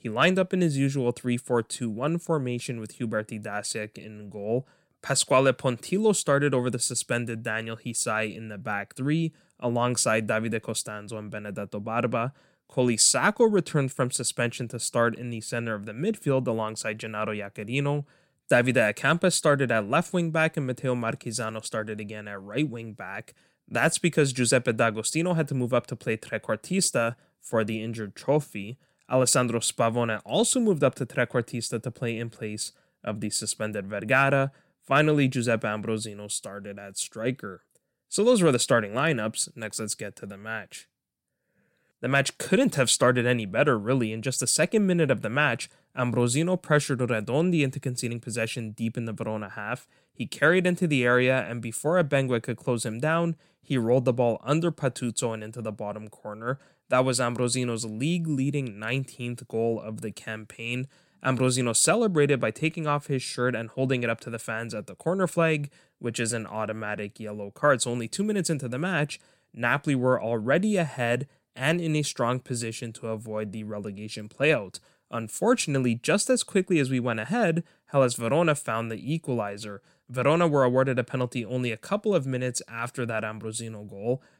He lined up in his usual 3-4-2-1 formation with Huberti Dasiak in goal. Pasquale Pontillo started over the suspended Daniel Hisai in the back three alongside Davide Costanzo and Benedetto Barba. Colisacco returned from suspension to start in the center of the midfield alongside Gennaro Iacchirino. Davide Acampas started at left wing back and Matteo Marquisano started again at right wing back. That's because Giuseppe D'Agostino had to move up to play Trequartista for the injured trophy. Alessandro Spavone also moved up to Trequartista to play in place of the suspended Vergara. Finally, Giuseppe Ambrosino started at striker. So those were the starting lineups. Next, let's get to the match. The match couldn't have started any better, really. In just the second minute of the match, Ambrosino pressured Redondi into conceding possession deep in the Verona half. He carried into the area, and before Abengue could close him down, he rolled the ball under Patuzzo and into the bottom corner. That was Ambrosino's league leading 19th goal of the campaign. Ambrosino celebrated by taking off his shirt and holding it up to the fans at the corner flag, which is an automatic yellow card. So, only two minutes into the match, Napoli were already ahead and in a strong position to avoid the relegation playout. Unfortunately, just as quickly as we went ahead, Hellas Verona found the equalizer. Verona were awarded a penalty only a couple of minutes after that Ambrosino goal.